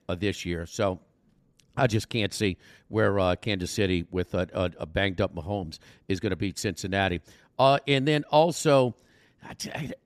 uh, this year. So. I just can't see where uh, Kansas City with a, a, a banged-up Mahomes is going to beat Cincinnati. Uh, and then also, I t-